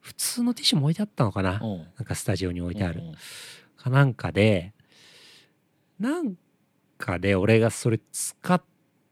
普通のティッシュも置いてあったのかななんかスタジオに置いてあるおうおうかなんかでなんかで俺がそれ使っ